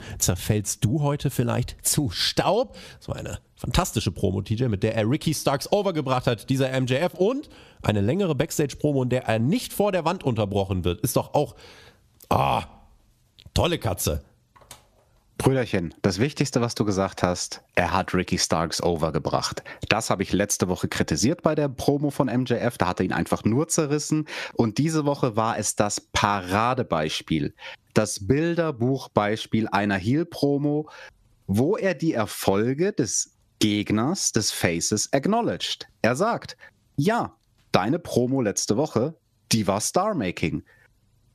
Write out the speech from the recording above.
Zerfällst du heute vielleicht zu Staub? So war eine fantastische Promo, TJ, mit der er Ricky Starks overgebracht hat, dieser MJF und... Eine längere Backstage-Promo, in der er nicht vor der Wand unterbrochen wird, ist doch auch. Ah, tolle Katze. Brüderchen, das Wichtigste, was du gesagt hast, er hat Ricky Starks overgebracht. Das habe ich letzte Woche kritisiert bei der Promo von MJF, da hat er ihn einfach nur zerrissen. Und diese Woche war es das Paradebeispiel, das Bilderbuchbeispiel einer Heel-Promo, wo er die Erfolge des Gegners, des Faces, acknowledged. Er sagt, ja. Deine Promo letzte Woche, die war Star Making.